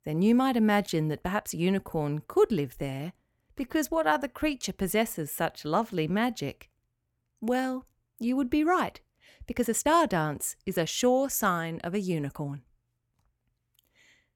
then you might imagine that perhaps a Unicorn could live there, because what other creature possesses such lovely magic? Well, you would be right, because a star dance is a sure sign of a Unicorn.